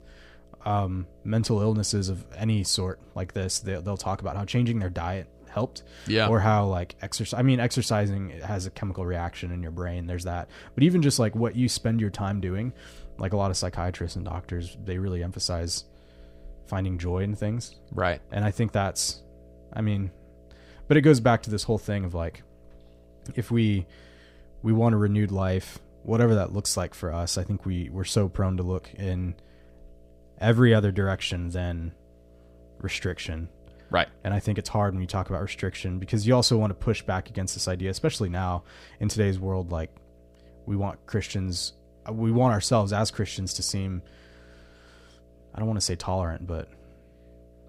um mental illnesses of any sort like this they they'll talk about how changing their diet helped yeah, or how like exercise i mean exercising has a chemical reaction in your brain there's that but even just like what you spend your time doing like a lot of psychiatrists and doctors they really emphasize finding joy in things right and i think that's i mean but it goes back to this whole thing of like if we we want a renewed life, whatever that looks like for us, I think we, we're so prone to look in every other direction than restriction. Right. And I think it's hard when you talk about restriction because you also want to push back against this idea, especially now in today's world, like we want Christians we want ourselves as Christians to seem I don't want to say tolerant, but